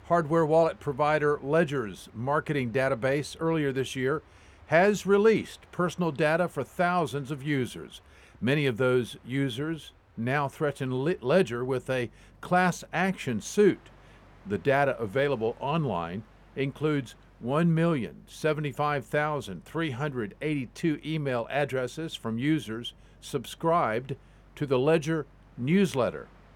Hardware wallet provider Ledger's marketing database earlier this year has released personal data for thousands of users. Many of those users now threaten Ledger with a class action suit. The data available online includes 1,075,382 email addresses from users subscribed to the Ledger newsletter.